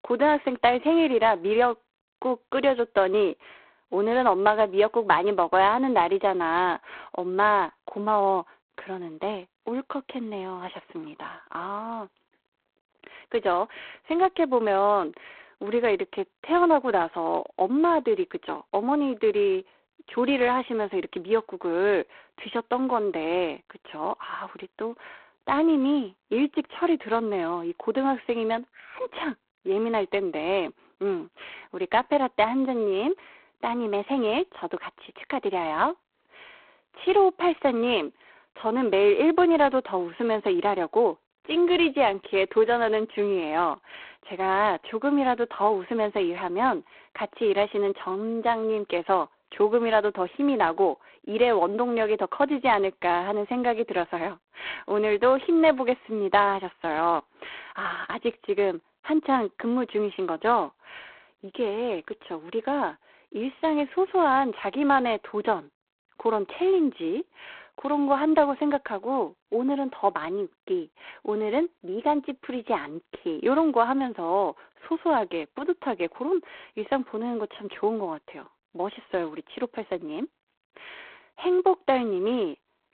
고등학생 딸 생일이라 미역국 끓여줬더니 오늘은 엄마가 미역국 많이 먹어야 하는 날이잖아. 엄마, 고마워. 그러는데 울컥했네요. 하셨습니다. 아. 그죠? 생각해보면 우리가 이렇게 태어나고 나서 엄마들이, 그죠? 어머니들이 조리를 하시면서 이렇게 미역국을 드셨던 건데, 그죠? 아, 우리 또 따님이 일찍 철이 들었네요. 이 고등학생이면 한창 예민할 인데음 우리 카페라떼 한자님, 따님의 생일 저도 같이 축하드려요. 7584님, 저는 매일 1분이라도 더 웃으면서 일하려고 찡그리지 않기에 도전하는 중이에요. 제가 조금이라도 더 웃으면서 일하면 같이 일하시는 점장님께서 조금이라도 더 힘이 나고, 일의 원동력이 더 커지지 않을까 하는 생각이 들어서요. 오늘도 힘내보겠습니다. 하셨어요. 아, 아직 지금 한창 근무 중이신 거죠? 이게, 그쵸. 우리가 일상의 소소한 자기만의 도전, 그런 챌린지, 그런 거 한다고 생각하고, 오늘은 더 많이 웃기, 오늘은 미간지 푸리지 않기, 이런 거 하면서 소소하게, 뿌듯하게, 그런 일상 보내는 거참 좋은 것 같아요. 멋있어요, 우리 치료팔사님. 행복달님이